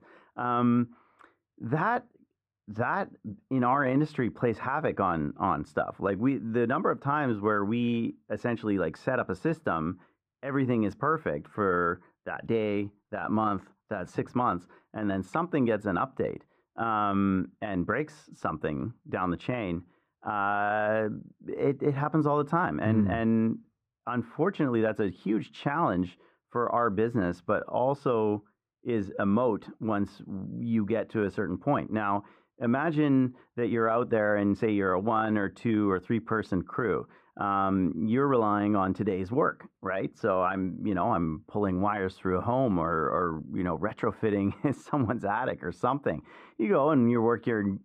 Um, that that in our industry plays havoc on on stuff. like we the number of times where we essentially like set up a system, everything is perfect for that day, that month, that six months, and then something gets an update. Um, and breaks something down the chain, uh, it, it happens all the time. And, mm-hmm. and unfortunately, that's a huge challenge for our business, but also. Is a moat once you get to a certain point. Now imagine that you're out there, and say you're a one or two or three person crew. Um, you're relying on today's work, right? So I'm, you know, I'm pulling wires through a home, or, or you know, retrofitting someone's attic or something. You go and you work your